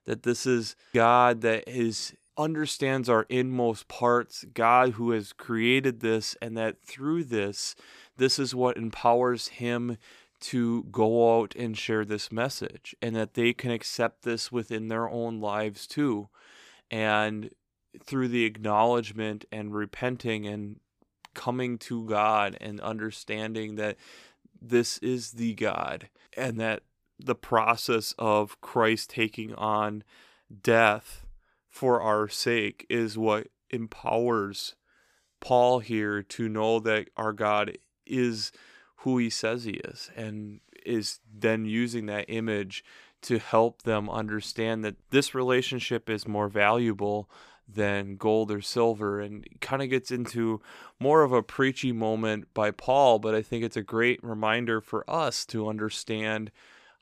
That this is God that is. Understands our inmost parts, God who has created this, and that through this, this is what empowers him to go out and share this message, and that they can accept this within their own lives too. And through the acknowledgement and repenting and coming to God and understanding that this is the God, and that the process of Christ taking on death. For our sake is what empowers Paul here to know that our God is who he says he is, and is then using that image to help them understand that this relationship is more valuable than gold or silver. And kind of gets into more of a preachy moment by Paul, but I think it's a great reminder for us to understand